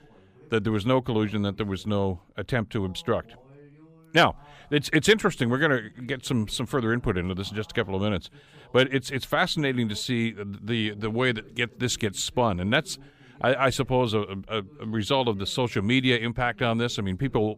That there was no collusion, that there was no attempt to obstruct. Now, it's it's interesting. We're going to get some some further input into this in just a couple of minutes. But it's it's fascinating to see the the way that get this gets spun, and that's I, I suppose a, a, a result of the social media impact on this. I mean, people